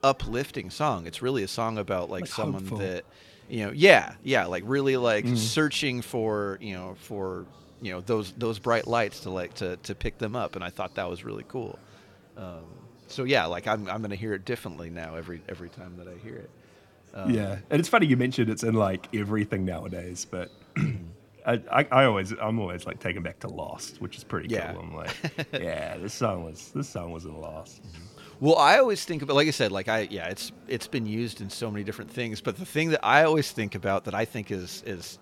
uplifting song it's really a song about like, like someone hopeful. that you know yeah yeah like really like mm. searching for you know for you know those those bright lights to like to to pick them up and i thought that was really cool um so yeah like I'm I'm going to hear it differently now every every time that I hear it. Um, yeah and it's funny you mentioned it's in like everything nowadays but I, I always I'm always like taken back to Lost, which is pretty yeah. cool. I'm like, yeah, this song was this song wasn't Lost. Mm-hmm. Well, I always think about like I said, like I yeah, it's it's been used in so many different things. But the thing that I always think about that I think is is